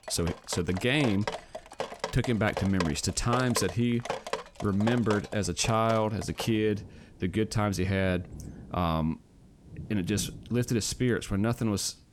So, so the game took him back to memories, to times that he remembered as a child, as a kid, the good times he had, um, and it just lifted his spirits when nothing was.